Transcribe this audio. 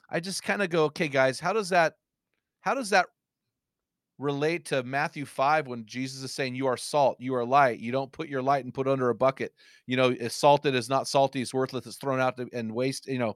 i just kind of go okay guys how does that how does that relate to matthew 5 when jesus is saying you are salt you are light you don't put your light and put it under a bucket you know if salted is not salty it's worthless it's thrown out and waste you know